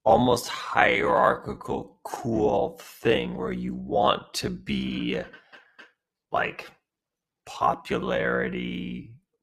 Almost hierarchical cool thing where you want to be like popularity,